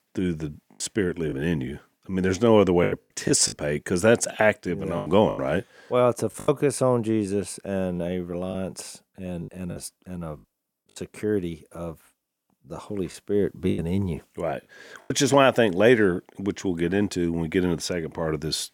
through the spirit living in you i mean there's no other way to participate because that's active yeah. and ongoing right well it's a focus on jesus and a reliance and and a and a security of the Holy Spirit being in you. Right. Which is why I think later, which we'll get into when we get into the second part of this